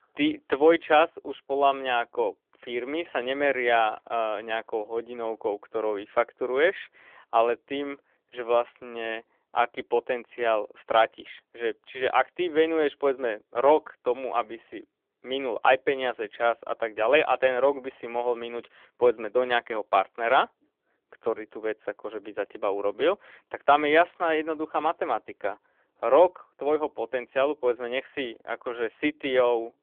Ty, tvoj čas už podľa mňa ako firmy sa nemeria uh, nejakou hodinovkou, ktorou fakturuješ, ale tým, že vlastne aký potenciál strátiš. Že, čiže ak ty venuješ povedzme, rok tomu, aby si minul aj peniaze, čas a tak ďalej a ten rok by si mohol minúť do nejakého partnera, ktorý tú vec akože by za teba urobil, tak tam je jasná jednoduchá matematika. Rok tvojho potenciálu, povedzme, nech si akože CTO,